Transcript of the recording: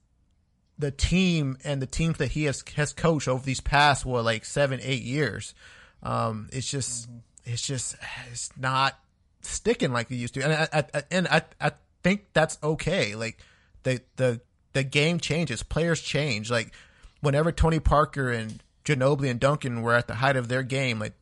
the team and the teams that he has, has coached over these past what like seven, eight years. Um, it's just mm-hmm. it's just it's not sticking like it used to. And I I, and I I think that's okay. Like the the the game changes. Players change. Like whenever Tony Parker and Ginobili and Duncan were at the height of their game, like